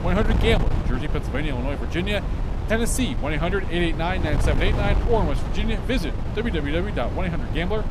gambler new jersey pennsylvania illinois virginia tennessee 108 889 or in west virginia visit www100